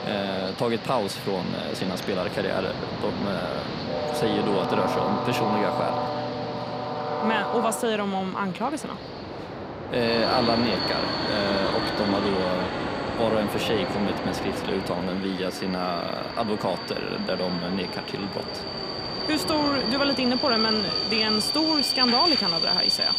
tagit paus från sina spelarkarriärer. De säger då att det rör sig om personliga skäl. Men, och vad säger de om anklagelserna? Alla nekar och de har då var och en för sig kommit med skriftliga uttalanden via sina advokater där de nekar till brott. Hur stor, du var lite inne på det, men det är en stor skandal i Kanada det här i jag?